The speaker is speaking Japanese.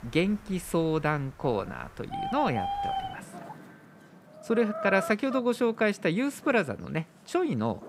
元気相談コーナーナというのをやっておりますそれから先ほどご紹介したユースプラザのねちょいの